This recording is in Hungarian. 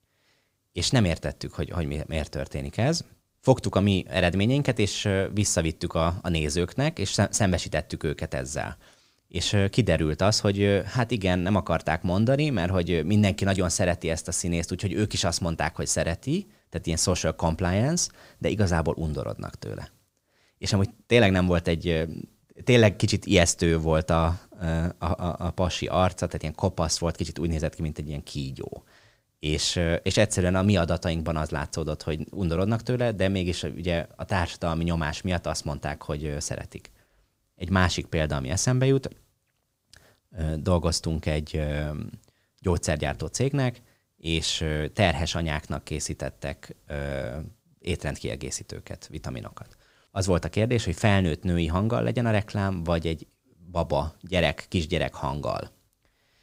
és nem értettük, hogy, hogy miért történik ez. Fogtuk a mi eredményeinket, és visszavittük a, a nézőknek, és szembesítettük őket ezzel. És kiderült az, hogy hát igen, nem akarták mondani, mert hogy mindenki nagyon szereti ezt a színészt, úgyhogy ők is azt mondták, hogy szereti, tehát ilyen social compliance, de igazából undorodnak tőle. És amúgy tényleg nem volt egy... Tényleg kicsit ijesztő volt a, a, a, a pasi arca, tehát ilyen kopasz volt, kicsit úgy nézett ki, mint egy ilyen kígyó. És, és egyszerűen a mi adatainkban az látszódott, hogy undorodnak tőle, de mégis ugye a társadalmi nyomás miatt azt mondták, hogy szeretik. Egy másik példa, ami eszembe jut, dolgoztunk egy gyógyszergyártó cégnek, és terhes anyáknak készítettek étrendkiegészítőket, vitaminokat. Az volt a kérdés, hogy felnőtt női hanggal legyen a reklám, vagy egy baba gyerek, kisgyerek hanggal